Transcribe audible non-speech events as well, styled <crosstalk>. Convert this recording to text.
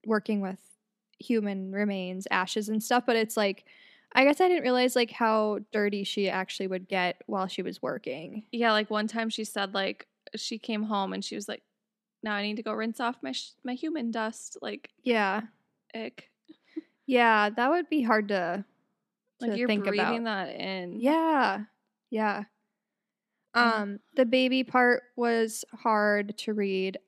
working with human remains, ashes, and stuff. But it's like, I guess I didn't realize like how dirty she actually would get while she was working. Yeah. Like one time she said like she came home and she was like, "Now I need to go rinse off my sh- my human dust." Like yeah, ick. <laughs> yeah, that would be hard to. Like, You're think breathing about. that in. Yeah, yeah. Um, the baby part was hard to read.